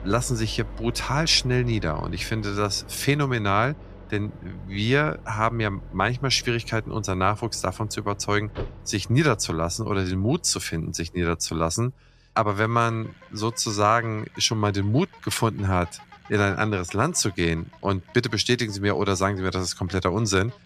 lassen sich hier brutal schnell nieder. Und ich finde das phänomenal, denn wir haben ja manchmal Schwierigkeiten, unseren Nachwuchs davon zu überzeugen, sich niederzulassen oder den Mut zu finden, sich niederzulassen. Aber wenn man sozusagen schon mal den Mut gefunden hat, in ein anderes Land zu gehen, und bitte bestätigen Sie mir oder sagen Sie mir, das ist kompletter Unsinn,